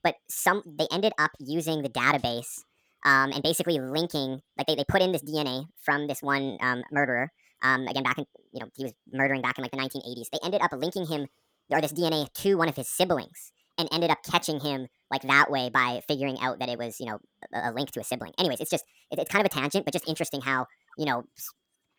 but some they ended up using the database um, and basically linking like they, they put in this dna from this one um, murderer um, again, back in, you know, he was murdering back in like the 1980s. They ended up linking him or this DNA to one of his siblings and ended up catching him like that way by figuring out that it was, you know, a, a link to a sibling. Anyways, it's just, it's, it's kind of a tangent, but just interesting how, you know, sp-